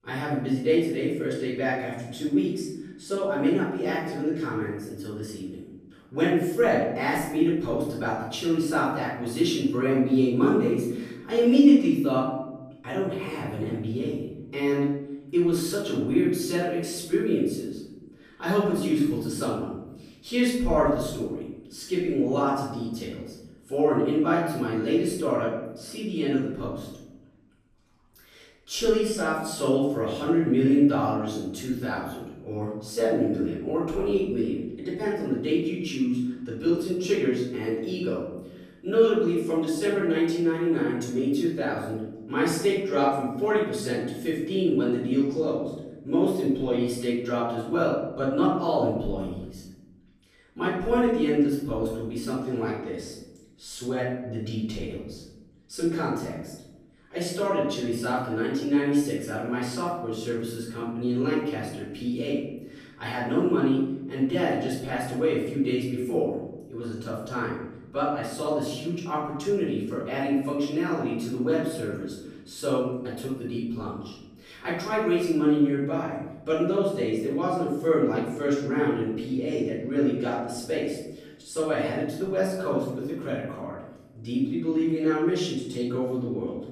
i have a busy day today first day back after two weeks so i may not be active in the comments until this evening. When Fred asked me to post about the ChiliSoft acquisition for MBA Mondays, I immediately thought, I don't have an MBA, and it was such a weird set of experiences. I hope it's useful to someone. Here's part of the story, skipping lots of details. For an invite to my latest startup, see the end of the post. Chili soft sold for a hundred million dollars in 2000, or seventy million, or twenty-eight million. It depends on the date you choose. The built-in triggers and ego, notably from December 1999 to May 2000, my stake dropped from 40 percent to 15 when the deal closed. Most employees' stake dropped as well, but not all employees. My point at the end of this post will be something like this: Sweat the details. Some context. I started Chilisoft in 1996 out of my software services company in Lancaster, PA. I had no money, and Dad had just passed away a few days before. It was a tough time. But I saw this huge opportunity for adding functionality to the web servers, so I took the deep plunge. I tried raising money nearby, but in those days there wasn't a firm like First Round in PA that really got the space, so I headed to the West Coast with a credit card, deeply believing in our mission to take over the world.